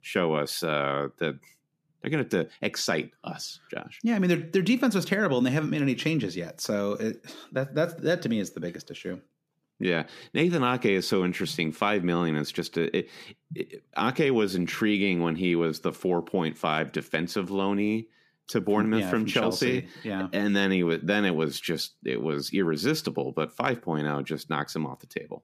show us uh, that. They're going to have to excite us, Josh. Yeah, I mean, their, their defense was terrible, and they haven't made any changes yet. So it, that that's, that to me is the biggest issue. Yeah, Nathan Ake is so interesting. Five million is just a it, it, Ake was intriguing when he was the four point five defensive Loney to Bournemouth yeah, from, from Chelsea. Chelsea. Yeah, and then he was. Then it was just it was irresistible, but five just knocks him off the table.